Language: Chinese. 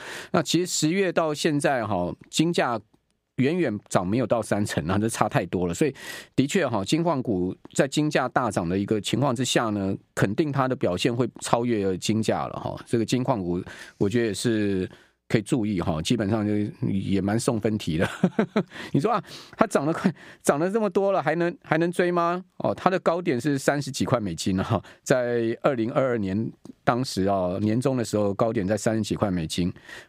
。那其实十月到现在哈、哦，金价远远涨没有到三成，那、啊、这差太多了。所以的确哈、哦，金矿股在金价大涨的一个情况之下呢，肯定它的表现会超越金价了哈、哦。这个金矿股，我觉得也是。可以注意哈，基本上就也蛮送分题的。你说啊，它涨得快，涨了这么多了，还能还能追吗？哦，它的高点是三十几块美金哈、哦，在二零二二年当时啊、哦、年终的时候高点在三十几块美金